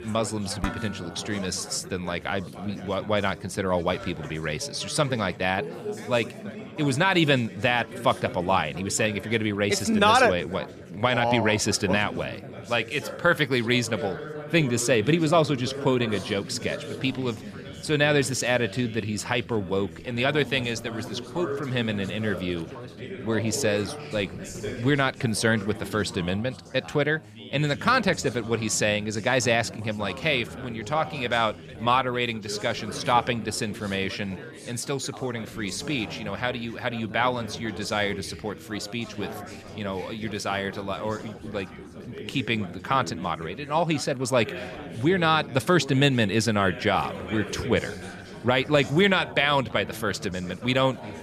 Muslims to be potential extremists, then like I we, why not consider all white people to be racist or something like that? Like it was not even that fucked up a lie, and he was saying if you're going to be racist it's in this a- way, what why not uh, be racist in well, that way? like it's perfectly reasonable thing to say but he was also just quoting a joke sketch but people have so now there's this attitude that he's hyper woke and the other thing is there was this quote from him in an interview where he says like we're not concerned with the first amendment at twitter and in the context of it what he's saying is a guy's asking him like hey if, when you're talking about moderating discussion stopping disinformation and still supporting free speech you know how do you how do you balance your desire to support free speech with you know your desire to li- or like keeping the content moderated and all he said was like we're not the first amendment isn't our job we're twitter right like we're not bound by the first amendment we don't